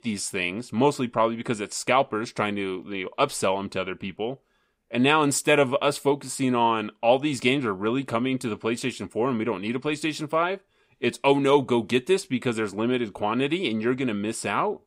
these things, mostly probably because it's scalpers trying to you know, upsell them to other people. And now instead of us focusing on all these games are really coming to the PlayStation 4 and we don't need a PlayStation 5, it's, oh no, go get this because there's limited quantity and you're going to miss out.